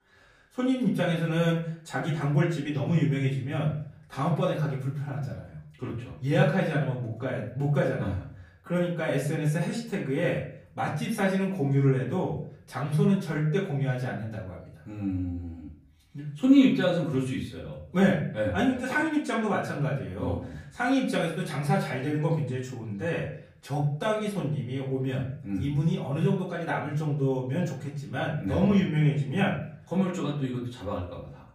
손님 입장에서는 자기 단골집이 너무 유명해지면 다음번에 가기 불편하잖아요. 그렇죠 예약하지 않으면 못가잖아요 못 네. 그러니까 SNS 해시태그에 맛집 사진은 공유를 해도 장소는 절대 공유하지 않는다고 합니다. 음, 손님 입장에서는 그럴 수 있어요. 네. 네, 아니 근데 상인 입장도 마찬가지예요. 어. 상인 입장에서도 장사 잘 되는 건 굉장히 좋은데 적당히 손님이 오면 음. 이문이 어느 정도까지 남을 정도면 좋겠지만 네. 너무 유명해지면 건물주가 또 이것도 잡아갈까봐